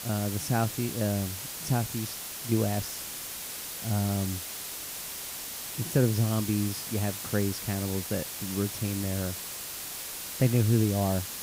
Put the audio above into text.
the South uh, Southeast U.S. Um, instead of zombies, you have crazed cannibals that retain their. They know who they are.